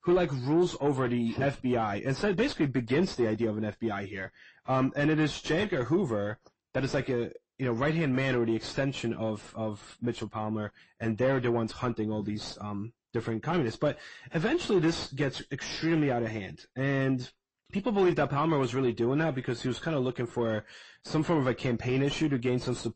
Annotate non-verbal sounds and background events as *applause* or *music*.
who like rules over the *laughs* FBI and so basically begins the idea of an FBI here. Um, and it is J. Edgar Hoover that is like a you know right hand man or the extension of of Mitchell Palmer, and they're the ones hunting all these um, different communists. But eventually, this gets extremely out of hand and. People believed that Palmer was really doing that because he was kind of looking for some form of a campaign issue to gain some